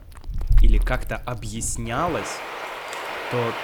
или как-то объяснялась, то